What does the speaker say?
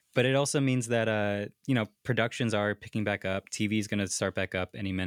but it also means that uh, you know productions are picking back up tv is going to start back up any